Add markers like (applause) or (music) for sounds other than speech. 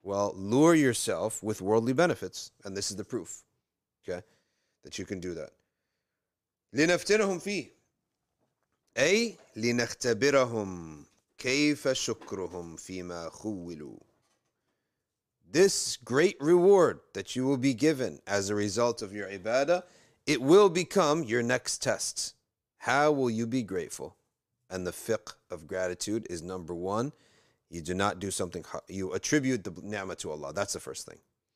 Well, lure yourself with worldly benefits, and this is the proof, okay, that you can do that. Linaftinahum (laughs) لِنَخْتَبِرَهُمْ this great reward that you will be given as a result of your ibadah it will become your next test how will you be grateful and the fiqh of gratitude is number one you do not do something you attribute the nama to allah that's the first thing